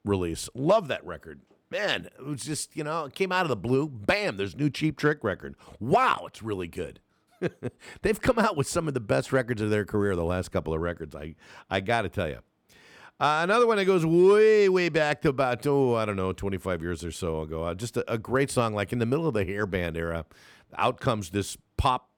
release love that record Man, it was just you know, it came out of the blue, bam! There's new cheap trick record. Wow, it's really good. They've come out with some of the best records of their career the last couple of records. I, I gotta tell you, uh, another one that goes way, way back to about oh, I don't know, 25 years or so ago. Uh, just a, a great song, like in the middle of the hair band era, out comes this pop